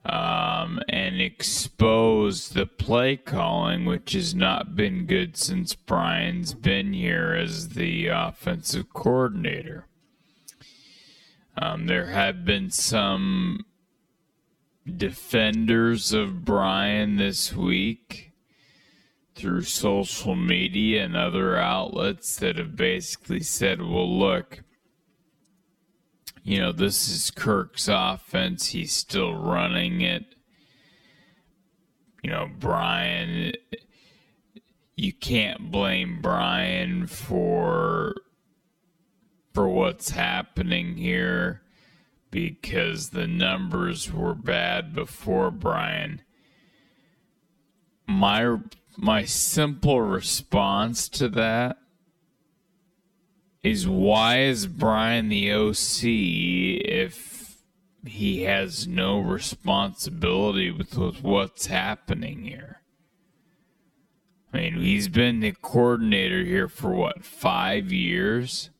and expose the play calling, which has not been good since Brian's been here as the offensive coordinator. Um, there have been some Defenders of Brian this week through social media and other outlets that have basically said, "Well, look, you know, this is Kirk's offense. He's still running it. You know, Brian, you can't blame Brian for for what's happening here because the numbers were bad before Brian." My my simple response to that is, "Why is Brian the OC if he has no responsibility with, with what's happening here?" I mean, he's been the coordinator here for what five years.